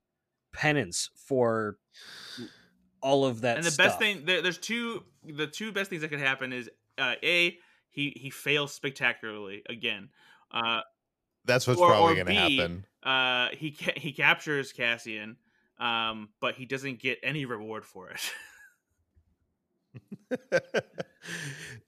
penance for all of that and the stuff. best thing there's two the two best things that could happen is uh a he he fails spectacularly again uh that's what's or, probably or gonna B, happen uh he ca- he captures Cassian um but he doesn't get any reward for it